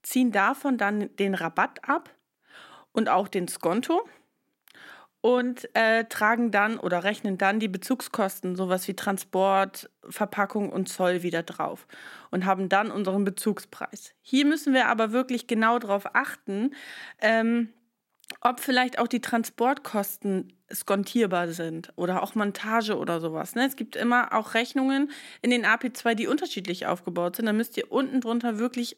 ziehen davon dann den Rabatt ab und auch den Skonto und äh, tragen dann oder rechnen dann die Bezugskosten, sowas wie Transport, Verpackung und Zoll wieder drauf und haben dann unseren Bezugspreis. Hier müssen wir aber wirklich genau darauf achten, ähm, ob vielleicht auch die Transportkosten skontierbar sind oder auch Montage oder sowas. Ne? Es gibt immer auch Rechnungen in den AP2, die unterschiedlich aufgebaut sind. Da müsst ihr unten drunter wirklich